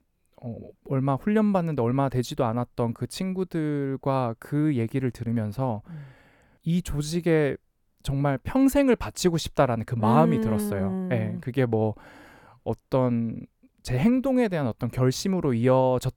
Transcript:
어, 어, 얼마 훈련받는데 얼마 되지도 않았던 그 친구들과 그 얘기를 들으면서 음. 이 조직에 정말 평생을 바치고 싶다라는 그 마음이 음. 들었어요 음. 네, 그게 뭐 어떤 제 행동에 대한 어떤 결심으로